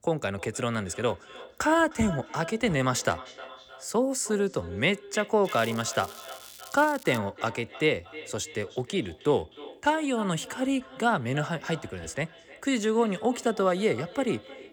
今回の結論なんですけど、カーテンを開けて寝ました。そうするとめっちゃ効果ありました。カーテンを開けて、そして起きると太陽の光が目の入ってくるんですね。9時15分に起きたとはいえ、やっぱり